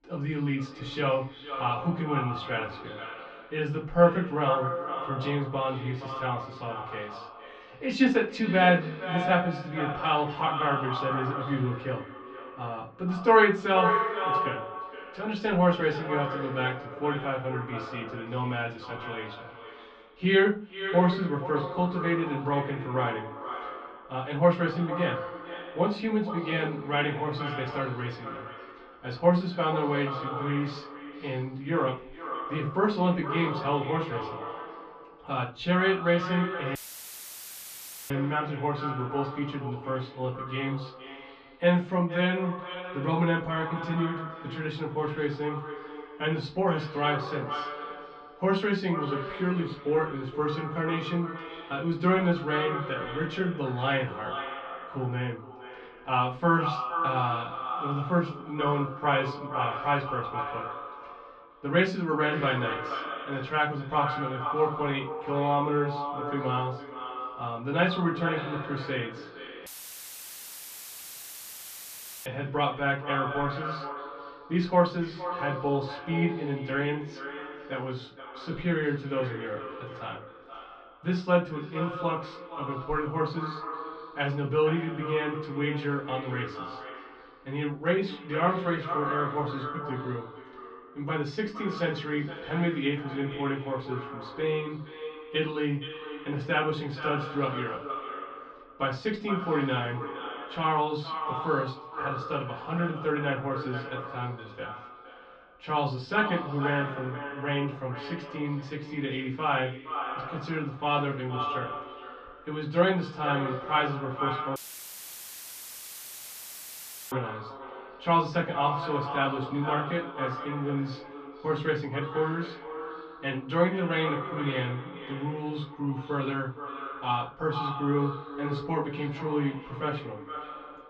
of the elites to show uh, who can win in the stratosphere. It is the perfect realm for James Bond to use his talents to solve a case. It's just that, too bad, this happens to be a pile of hot garbage that is a view to a kill. Uh, but the story itself, it's good. To understand horse racing, you have to go back to 4500 BC to the nomads of Central Asia. Here, horses were first cultivated and broken for riding, uh, and horse racing began. Once humans began riding horses, they started racing them. As horses found their way to Greece and Europe, the first Olympic Games held horse racing. Uh, chariot racing and mounted horses were both featured in the first Olympic Games. And from then, the Roman Empire continued the tradition of horse racing, and the sport has thrived since. Horse racing was a purely sport in its first incarnation. Uh, it was during this reign that Richard the Lionheart, cool name, uh, first uh, the first known prize uh, prize purse was put. The races were ran by knights, and the track was approximately four point eight kilometers, but three miles. Um, the knights were returning from the Crusades and had brought back Arab horses. These horses had both speed and endurance that was superior to those in Europe at the time. This led to an influx of imported horses. As nobility began to wager on the races. And he race, the arms race for Arab horses quickly grew. And by the 16th century, Henry VIII was importing horses from Spain, Italy, and establishing studs throughout Europe. By 1649, Charles I had a stud of 139 horses at the time of his death. Charles II, who ran from, reigned from 1660 to 85, is considered the father of English turf. It was during this time when prizes were first organized. Charles II also established Newmarket as England's horse racing headquarters. And during the reign of Queen Anne, the rules grew further, uh, purses grew, and the sport became truly professional.